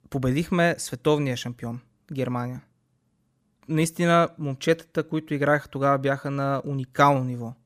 Победихме световния шампион, Германия. Наистина, момчетата, които играеха тогава, бяха на уникално ниво.